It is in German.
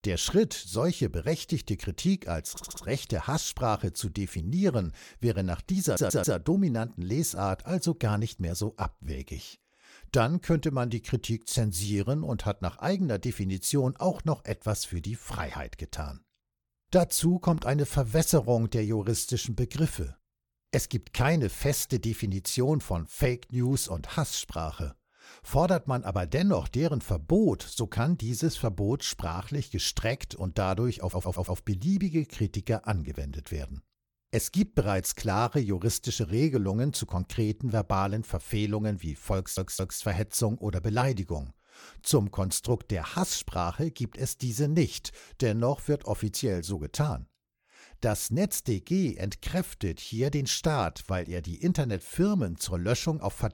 Der Schritt, solche berechtigte Kritik als rechte Hasssprache zu definieren, wäre nach dieser dominanten Lesart also gar nicht mehr so abwegig. Dann könnte man die Kritik zensieren und hat nach eigener Definition auch noch etwas für die Freiheit getan. Dazu kommt eine Verwässerung der juristischen Begriffe. Es gibt keine feste Definition von Fake News und Hasssprache. Fordert man aber dennoch deren Verbot, so kann dieses Verbot sprachlich gestreckt und dadurch auf beliebige Kritiker angewendet werden. Es gibt bereits klare juristische Regelungen zu konkreten verbalen Verfehlungen wie Volksverhetzung oder Beleidigung. Zum Konstrukt der Hasssprache gibt es diese nicht, dennoch wird offiziell so getan. Das NetzDG entkräftet hier den Staat, weil er die Internetfirmen zur Löschung auf